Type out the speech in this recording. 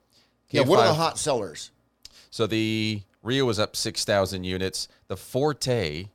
Kia what filed- are the hot sellers? So the Rio was up 6,000 units, the Forte